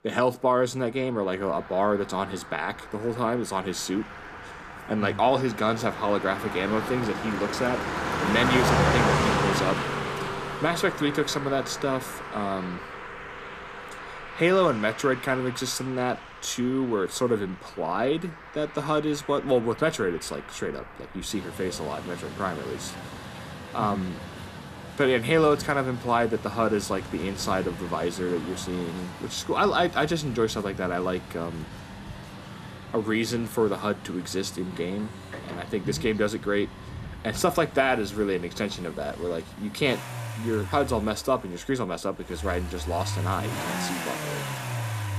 the health bars in that game, or like a, a bar that's on his back the whole time. It's on his suit. And, like, all his guns have holographic ammo things that he looks at. The menu is like a thing that he pulls up. Mass Effect 3 took some of that stuff. Um, Halo and Metroid kind of exist in that, too, where it's sort of implied that the HUD is what. Well, with Metroid, it's like straight up, like, you see her face a lot, Metroid Prime, at least. Um, hmm. But in Halo, it's kind of implied that the HUD is like the inside of the visor that you're seeing, which is cool. I, I just enjoy stuff like that. I like. Um, a reason for the HUD to exist in game. And I think this mm-hmm. game does it great. And stuff like that is really an extension of that. We're like, you can't your HUDs all messed up and your screens all messed up because Ryan just lost an eye. He can't see properly.